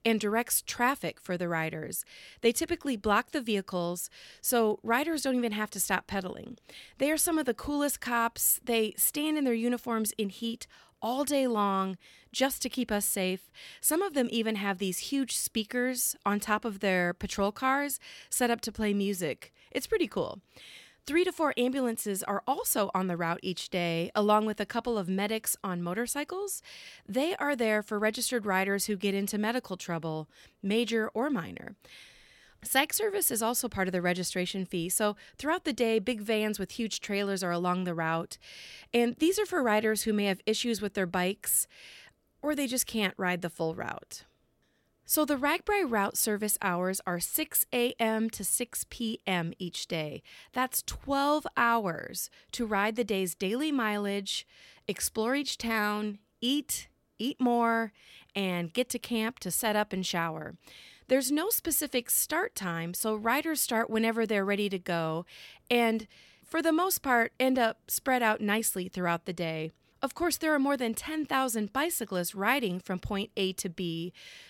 and directs traffic for the riders. They typically block the vehicles, so riders don't even have to stop pedaling. They are some of the coolest cops. They stand in their uniforms in heat all day long, just to keep us safe. Some of them even have these huge speakers on top of their patrol cars set up to play music. It's pretty cool. Three to four ambulances are also on the route each day, along with a couple of medics on motorcycles. They are there for registered riders who get into medical trouble, major or minor. Psych service is also part of the registration fee. So throughout the day, big vans with huge trailers are along the route. And these are for riders who may have issues with their bikes, or they just can't ride the full route. So the Ragbury route service hours are 6 a.m. to 6 p.m. each day. That's 12 hours to ride the day's daily mileage, explore each town, eat. Eat more and get to camp to set up and shower. There's no specific start time, so riders start whenever they're ready to go and, for the most part, end up spread out nicely throughout the day. Of course, there are more than 10,000 bicyclists riding from point A to B.